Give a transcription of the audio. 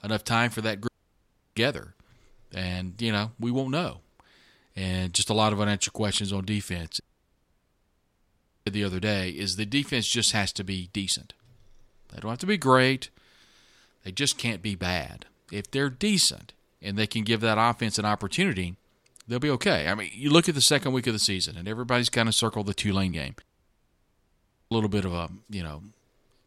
enough time for that group together? and, you know, we won't know. and just a lot of unanswered questions on defense. said the other day is the defense just has to be decent they don't have to be great they just can't be bad if they're decent and they can give that offense an opportunity they'll be okay i mean you look at the second week of the season and everybody's kind of circled the two lane game little bit of a you know